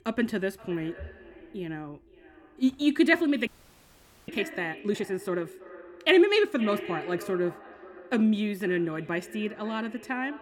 up until this point, you know, you could definitely make the case that Lucius is sort of, and maybe for the most part, like sort of amused and annoyed by Steed a lot of the time.